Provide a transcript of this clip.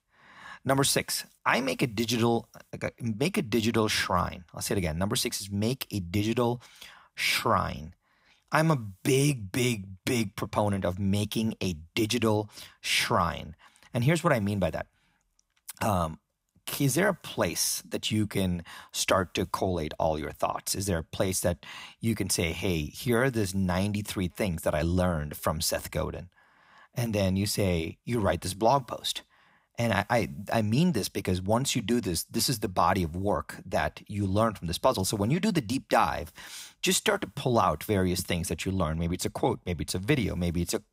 Number six, I make a digital, make a digital shrine. I'll say it again. Number six is make a digital shrine Shrine. I'm a big, big, big proponent of making a digital shrine. And here's what I mean by that um, Is there a place that you can start to collate all your thoughts? Is there a place that you can say, Hey, here are these 93 things that I learned from Seth Godin? And then you say, You write this blog post. And I, I, I mean this because once you do this, this is the body of work that you learn from this puzzle. So when you do the deep dive, just start to pull out various things that you learn. Maybe it's a quote, maybe it's a video, maybe it's a